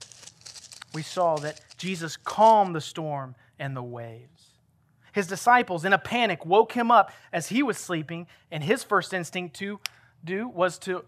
We saw that Jesus calmed the storm and the waves. His disciples, in a panic, woke him up as he was sleeping, and his first instinct to do was to